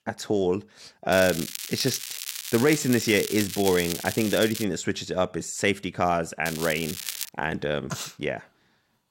at all um it's just the race in this year is boring i think the only thing that switches it up is safety cars and rain and um yeah